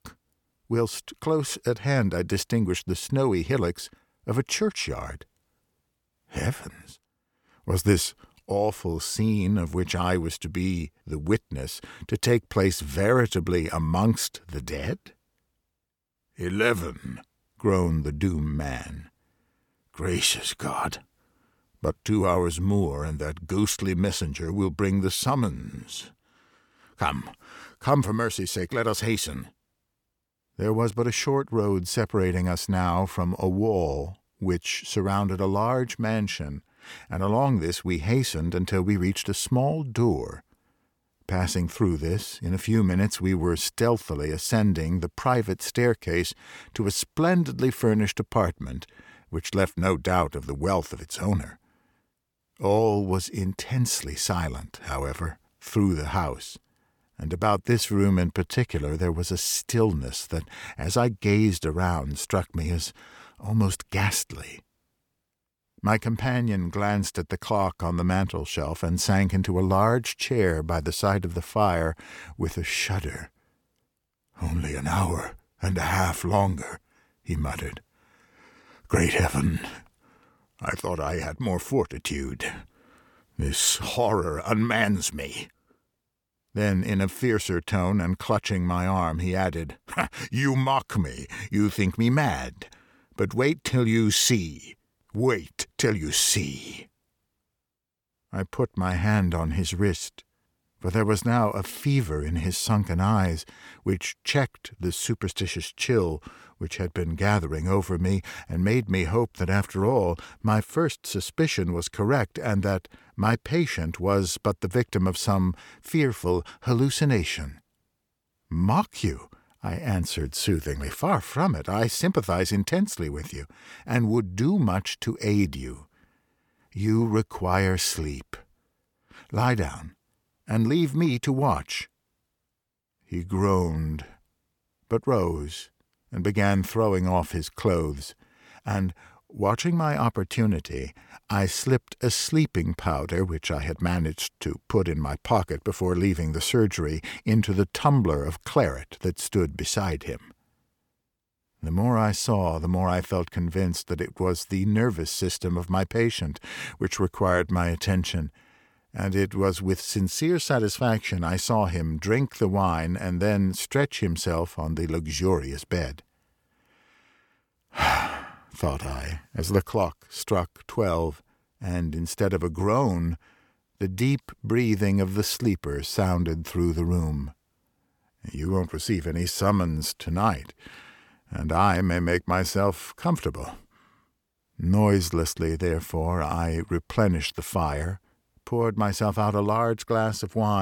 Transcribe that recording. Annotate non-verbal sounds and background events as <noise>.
whilst close at hand I distinguished the snowy hillocks of a churchyard. Heavens! Was this awful scene of which I was to be the witness to take place veritably amongst the dead? Eleven! groaned the doomed man. Gracious God! But two hours more, and that ghostly messenger will bring the summons. Come, come, for mercy's sake, let us hasten. There was but a short road separating us now from a wall which surrounded a large mansion, and along this we hastened until we reached a small door. Passing through this, in a few minutes we were stealthily ascending the private staircase to a splendidly furnished apartment. Which left no doubt of the wealth of its owner. All was intensely silent, however, through the house, and about this room in particular there was a stillness that, as I gazed around, struck me as almost ghastly. My companion glanced at the clock on the mantelshelf and sank into a large chair by the side of the fire with a shudder. Only an hour and a half longer, he muttered. Great Heaven! I thought I had more fortitude; this horror unmans me!" Then, in a fiercer tone, and clutching my arm, he added, ha, "You mock me, you think me mad; but wait till you see-wait till you see!" I put my hand on his wrist. For there was now a fever in his sunken eyes which checked the superstitious chill which had been gathering over me and made me hope that after all my first suspicion was correct and that my patient was but the victim of some fearful hallucination. "Mock you," I answered soothingly far from it. "I sympathize intensely with you and would do much to aid you. You require sleep. Lie down." And leave me to watch. He groaned, but rose and began throwing off his clothes. And, watching my opportunity, I slipped a sleeping powder, which I had managed to put in my pocket before leaving the surgery, into the tumbler of claret that stood beside him. The more I saw, the more I felt convinced that it was the nervous system of my patient which required my attention. And it was with sincere satisfaction I saw him drink the wine and then stretch himself on the luxurious bed. <sighs> Thought I, as the clock struck twelve, and instead of a groan, the deep breathing of the sleeper sounded through the room. You won't receive any summons to night, and I may make myself comfortable. Noiselessly, therefore, I replenished the fire. Poured myself out a large glass of